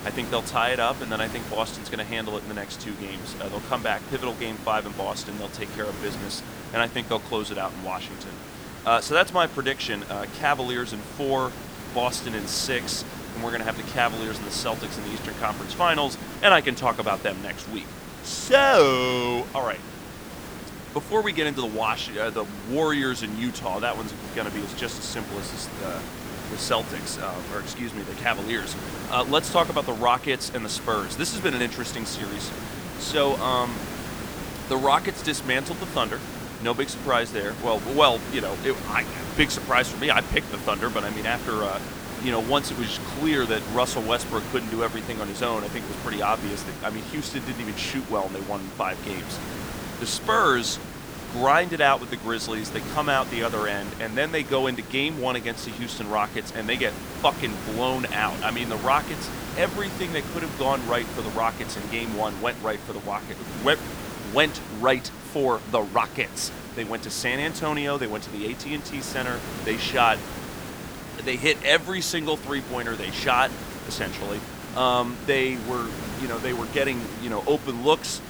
I think they'll tie it up, and then I think Boston's going to handle it in the next two games. Uh, they'll come back. Pivotal game five in Boston. They'll take care of business, and I think they'll close it out in Washington. Uh, so that's my prediction. Uh, Cavaliers in four, Boston in six, and we're going to have the Cavaliers and the Celtics in the Eastern Conference Finals, and I can talk about them next week. So, all right. Before we get into the Was- uh, the Warriors in Utah, that one's going to be as just as simple as the. The Celtics, um, or excuse me, the Cavaliers. Uh, let's talk about the Rockets and the Spurs. This has been an interesting series. So um, the Rockets dismantled the Thunder. No big surprise there. Well, well, you know, it, I, big surprise for me. I picked the Thunder, but I mean, after uh, you know, once it was clear that Russell Westbrook couldn't do everything on his own, I think it was pretty obvious that I mean, Houston didn't even shoot well, and they won in five games. The Spurs grind it out with the grizzlies they come out the other end and then they go into game 1 against the houston rockets and they get fucking blown out i mean the rockets everything that could have gone right for the rockets in game 1 went right for the Rocket, went went right for the rockets they went to san antonio they went to the at&t center they shot they hit every single three pointer they shot Essentially. Um, they were, you know, they were getting, you know, open looks.